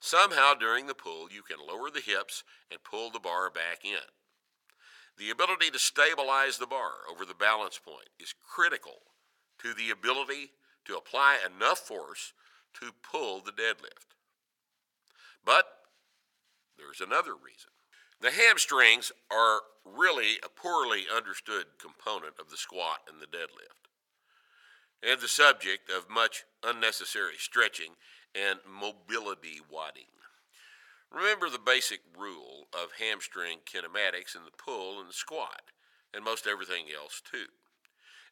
somehow during the pull you can lower the hips and pull the bar back in. The ability to stabilize the bar over the balance point is critical to the ability to apply enough force to pull the deadlift. But there's another reason. The hamstrings are really a poorly understood component of the squat and the deadlift, and the subject of much unnecessary stretching and mobility wadding. Remember the basic rule of hamstring kinematics in the pull and the squat, and most everything else, too.